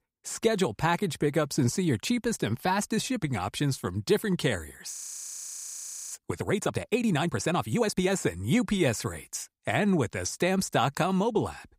Schedule package pickups and see your cheapest and fastest shipping options from different carriers. With rates up to 89% off USPS and UPS rates. And with the Stamps.com mobile app,